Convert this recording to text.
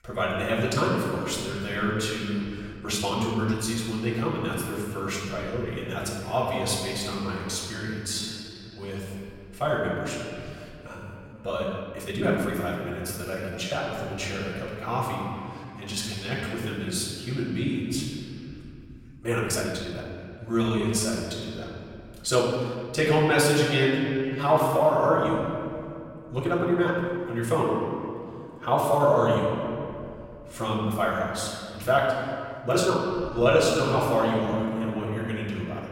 provided they have the time, of course. They're there to. Respond to emergencies when they come, and that's their first priority. And that's obvious based on my experience with fire members. Uh, But if they do have a free five minutes that I can chat with them and share a cup of coffee and just connect with them as human beings, man, I'm excited to do that. Really excited to do that. So, take home message again how far are you? Look it up on your map, on your phone. How far are you from a firehouse? in fact, let us know. let us know how far you are and what you're going to do about